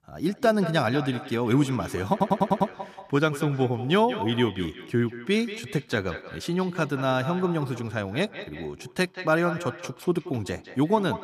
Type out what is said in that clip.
일단은 그냥 알려드릴게요. 외우지 마세요. 보장성 보험료, 의료비, 교육비, 주택자금, 신용카드나 현금영수증 사용액 그리고 주택 마련 저축 소득공제. 요거는